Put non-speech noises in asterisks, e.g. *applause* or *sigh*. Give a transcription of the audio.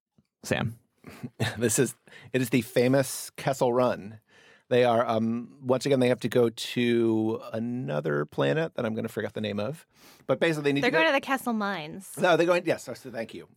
Sam? *laughs* this is, it is the famous Kessel Run. They are. Um once again they have to go to another planet that I'm gonna forget the name of but basically they need they're to They're going go- to the castle mines. No, they're going yes, so thank you.